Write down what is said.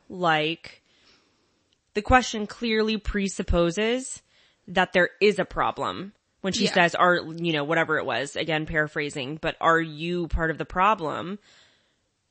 like the question clearly presupposes that there is a problem when she yeah. says are you know whatever it was again paraphrasing but are you part of the problem